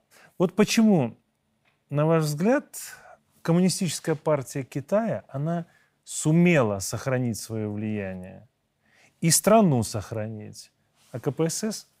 Вот почему, на ваш взгляд, коммунистическая партия Китая она сумела сохранить свое влияние и страну сохранить, а КПСС